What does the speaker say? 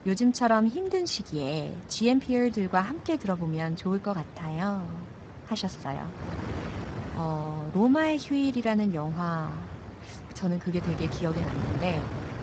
요즘처럼 힘든 시기에 GMPR들과 함께 들어보면 좋을 것 같아요. 하셨어요. 어, 로마의 휴일이라는 영화... 저는 그게 되게 기억에 남는데